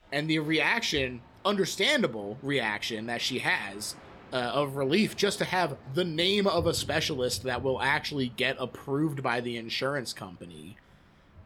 And the reaction, understandable reaction, that she has. Uh, of relief, just to have the name of a specialist that will actually get approved by the insurance company.